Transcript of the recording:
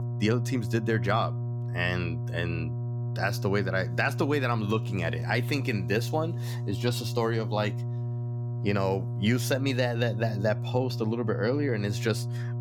the other teams did their job. And and that's the way that I that's the way that I'm looking at it. I think in this one is just a story of like you know, you sent me that that that that post a little bit earlier, and it's just